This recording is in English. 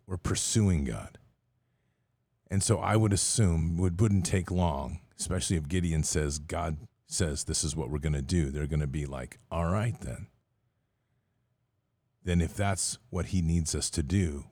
were pursuing God. And so I would assume it wouldn't take long, especially if Gideon says, God. Says, this is what we're going to do. They're going to be like, all right, then. Then, if that's what he needs us to do,